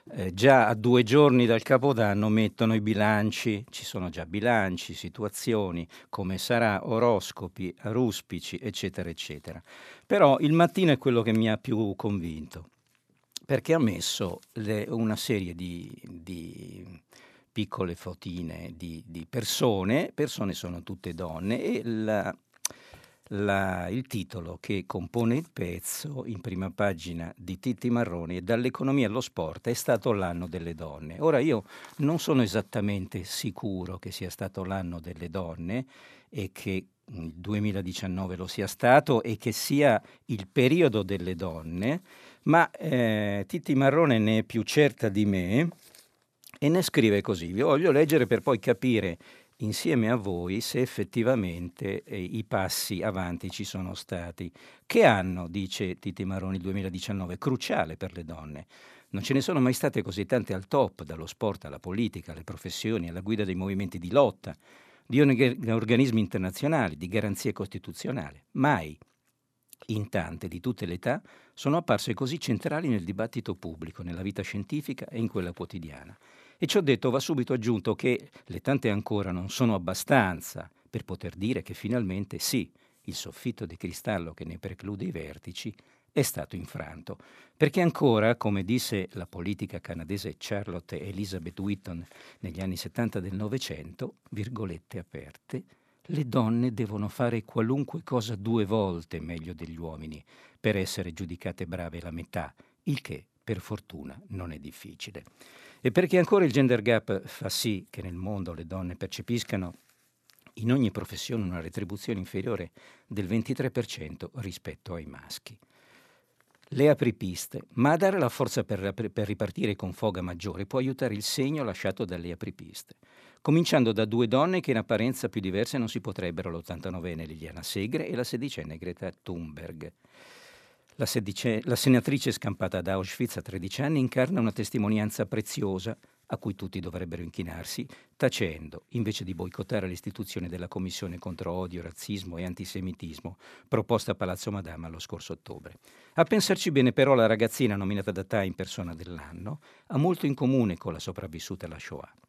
eh, già a due giorni dal capodanno mettono i bilanci ci sono già bilanci situazioni come sarà oroscopi ruspici eccetera eccetera però il mattino è quello che mi ha più convinto perché ha messo le, una serie di, di piccole fotine di, di persone persone sono tutte donne e la la, il titolo che compone il pezzo in prima pagina di Titti Marrone è Dall'economia allo sport è stato l'anno delle donne. Ora, io non sono esattamente sicuro che sia stato l'anno delle donne e che il 2019 lo sia stato e che sia il periodo delle donne, ma eh, Titti Marrone ne è più certa di me e ne scrive così. Vi voglio leggere per poi capire. Insieme a voi se effettivamente eh, i passi avanti ci sono stati. Che anno, dice Titi Maroni, 2019 cruciale per le donne. Non ce ne sono mai state così tante al top, dallo sport alla politica, alle professioni, alla guida dei movimenti di lotta, di organismi internazionali, di garanzie costituzionali. Mai, in tante, di tutte le età, sono apparse così centrali nel dibattito pubblico, nella vita scientifica e in quella quotidiana. E ci ho detto va subito aggiunto che le tante ancora non sono abbastanza per poter dire che finalmente sì, il soffitto di cristallo che ne preclude i vertici è stato infranto. Perché ancora, come disse la politica canadese Charlotte Elizabeth Witton negli anni 70 del Novecento, virgolette aperte, le donne devono fare qualunque cosa due volte meglio degli uomini per essere giudicate brave la metà, il che per fortuna non è difficile. E perché ancora il gender gap fa sì che nel mondo le donne percepiscano in ogni professione una retribuzione inferiore del 23% rispetto ai maschi. Le apripiste, ma a dare la forza per, per ripartire con foga maggiore può aiutare il segno lasciato dalle apripiste, cominciando da due donne che in apparenza più diverse non si potrebbero, l'89enne Liliana Segre e la sedicenne Greta Thunberg. La, sedice- la senatrice scampata ad Auschwitz a 13 anni incarna una testimonianza preziosa a cui tutti dovrebbero inchinarsi, tacendo, invece di boicottare l'istituzione della commissione contro odio, razzismo e antisemitismo proposta a Palazzo Madama lo scorso ottobre. A pensarci bene, però, la ragazzina nominata da Thai in persona dell'anno ha molto in comune con la sopravvissuta alla Shoah.